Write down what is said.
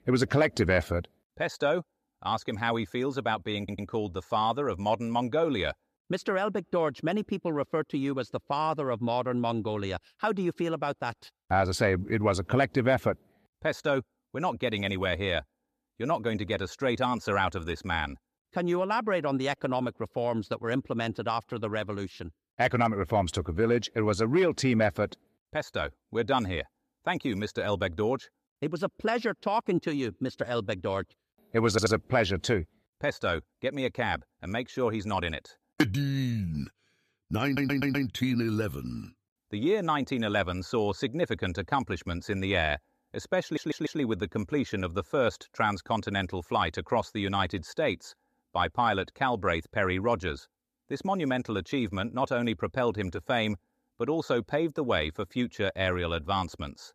It was a collective effort. Pesto, ask him how he feels about being called the father of modern Mongolia. Mr. Elbegdorj, many people refer to you as the father of modern Mongolia. How do you feel about that? As I say, it was a collective effort. Pesto, we're not getting anywhere here. You're not going to get a straight answer out of this man. Can you elaborate on the economic reforms that were implemented after the revolution? Economic reforms took a village. It was a real team effort. Pesto, we're done here. Thank you, Mr. Elbegdorj. It was a pleasure talking to you, Mr. Elbegdorj. It was a pleasure too. Pesto, get me a cab and make sure he's not in it. 1911. The year 1911 saw significant accomplishments in the air, especially with the completion of the first transcontinental flight across the United States by pilot Calbraith Perry Rogers. This monumental achievement not only propelled him to fame, but also paved the way for future aerial advancements.